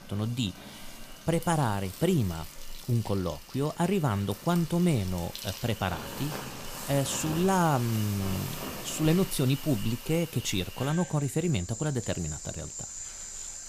di preparare prima un colloquio arrivando quantomeno preparati eh, sulla mh, sulle nozioni pubbliche che circolano con riferimento a quella determinata realtà.